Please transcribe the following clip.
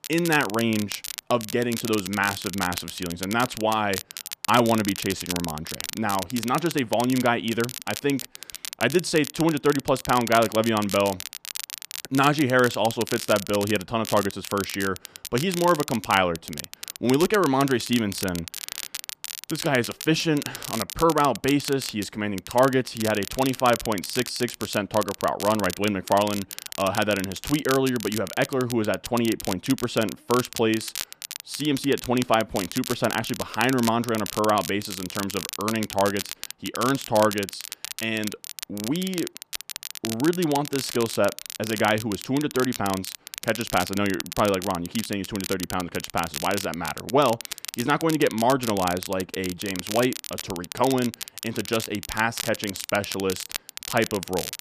in that range of getting to those massive, massive ceilings. And that's why I want to be chasing Ramondre. Now, he's not just a volume guy either. I think I did say 230 plus pound guy like Le'Veon Bell. Najee Harris also fits that bill. He had a ton of targets his first year, but he's more of a compiler to me. When we look at Ramondre Stevenson, this guy is efficient on a per route basis. He is commanding targets. He had a 25.66% target per route run, right? Dwayne McFarlane uh, had that in his tweet earlier, but you have Eckler, who is at 28.2%, first place. CMC at 25.2%, actually behind Ramondre on a per route basis in terms of earning targets. He earns targets. And we really want this skill set as a guy who is 230 pounds catches passes i know you're probably like ron you keep saying he's 230 pounds catches passes why does that matter well he's not going to get marginalized like a james white a tariq cohen into just a pass catching specialist type of role